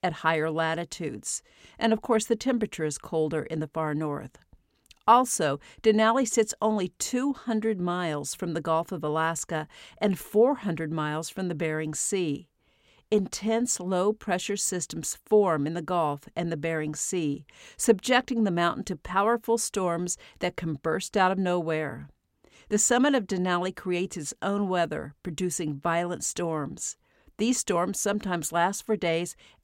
at higher latitudes, and of course, the temperature is colder in the far north. Also, Denali sits only 200 miles from the Gulf of Alaska and 400 miles from the Bering Sea. Intense low pressure systems form in the Gulf and the Bering Sea, subjecting the mountain to powerful storms that can burst out of nowhere. The summit of Denali creates its own weather, producing violent storms. These storms sometimes last for days